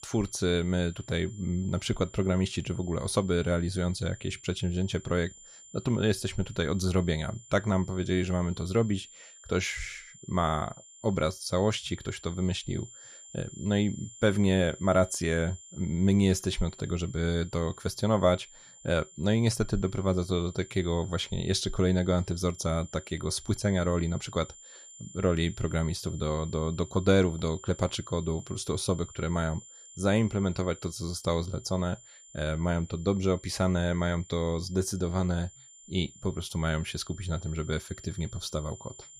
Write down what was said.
Twórcy, my tutaj, na przykład programiści, czy w ogóle osoby realizujące jakieś przedsięwzięcie, projekt, no to my jesteśmy tutaj od zrobienia. Tak nam powiedzieli, że mamy to zrobić. Ktoś ma obraz w całości, ktoś to wymyślił. No i pewnie ma rację. My nie jesteśmy od tego, żeby to kwestionować. No i niestety doprowadza to do takiego, właśnie, jeszcze kolejnego antywzorca, takiego spłycenia roli, na przykład roli programistów do, do, do koderów, do klepaczy kodu, po prostu osoby, które mają zaimplementować to, co zostało zlecone, e, mają to dobrze opisane, mają to zdecydowane i po prostu mają się skupić na tym, żeby efektywnie powstawał kod.